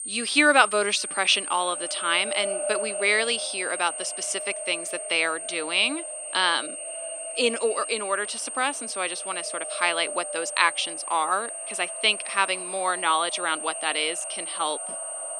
you hear about voter suppression all of the time and but we rarely hear about the specific things that they are doing. Um in or in order to suppress and so i just want to sort of highlight what those actions are cuz i think having more knowledge around what that is can help